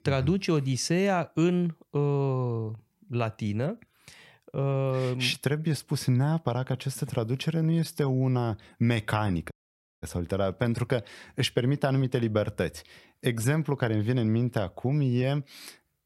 Traduce Odiseea în uh, latină uh, și trebuie spus neapărat că această traducere nu este una mecanică sau pentru că își permite anumite libertăți. Exemplu care îmi vine în minte acum e uh,